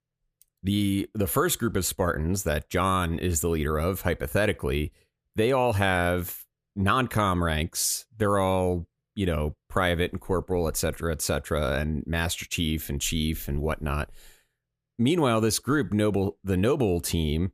the the first group of Spartans that John is the leader of, hypothetically, they all have non-com ranks. They're all you know, private and corporal, et cetera, et cetera, and master chief and chief and whatnot. Meanwhile, this group noble, the noble team.